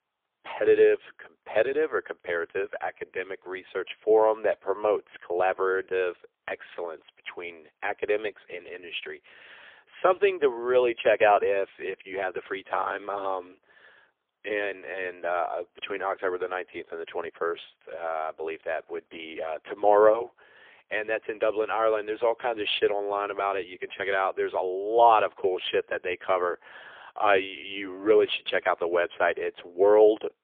competitive or comparative academic research forum that promotes collaborative excellence between academics and industry. Something to really check out if if you have the free time. Um, and and uh, between October the 19th and the 21st, uh, I believe that would be uh, tomorrow. And that's in Dublin, Ireland. There's all kinds of shit online about it. You can check it out. There's a lot of cool shit that they cover. Uh, you, you really should check out the website. It's